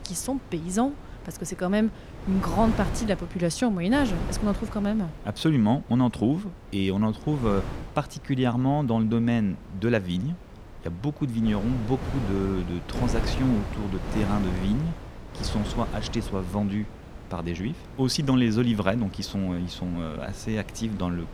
qui sont paysans parce que c'est quand même une grande partie de la population au moyen-âge est-ce qu'on en trouve quand même absolument on en trouve et on en trouve particulièrement dans le domaine de la vigne il y a beaucoup de vignerons beaucoup de, de transactions autour de terrains de vigne qui sont soit achetés soit vendus par des juifs. Aussi dans les oliverais, donc ils sont, ils sont assez actifs dans le